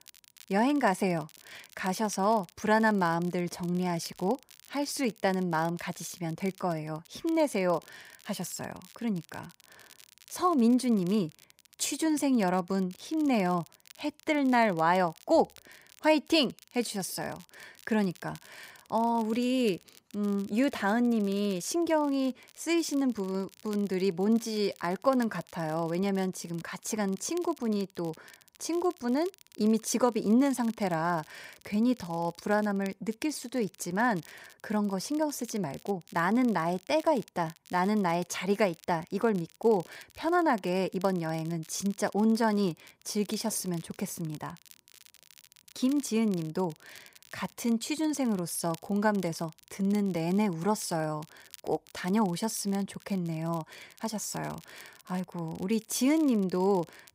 여행 가세요. 가셔서 불안한 마음들 정리하시고, 할수 있다는 마음 가지시면 될 거예요. 힘내세요. 하셨어요. 그러니까. 서민주 님이, 취준생 여러분, 힘내요. 해뜰 날 와요, 꼭! 화이팅! 해주셨어요. 그러니까, 어, 우리, 음, 유다은 님이 신경이 쓰이시는 부분들이 뭔지 알 거는 같아요. 왜냐면 지금 같이 간 친구분이 또, 친구분은? 이미 직업이 있는 상태라 괜히 더 불안함을 느낄 수도 있지만 그런 거 신경 쓰지 말고 나는 나의 때가 있다. 나는 나의 자리가 있다. 이걸 믿고 편안하게 이번 여행은 진짜 온전히 즐기셨으면 좋겠습니다. 김지은 님도 같은 취준생으로서 공감돼서 듣는 내내 울었어요. 꼭 다녀오셨으면 좋겠네요. 하셨어요. 아이고, 우리 지은 님도